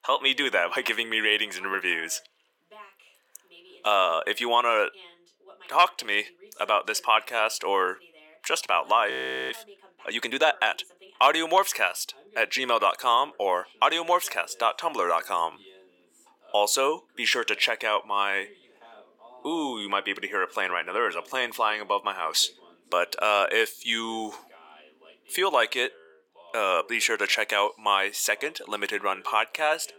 help me do that by giving me ratings and reviews. Uh, if you want to talk to me about this podcast or just about life, uh, you can do that at audiomorphscast at gmail.com or audiomorphscast.tumblr.com. Also, be sure to check out my. Ooh, you might be able to hear a plane right now. There is a plane flying above my house. But uh, if you feel like it, uh, be sure to check out my second limited run podcast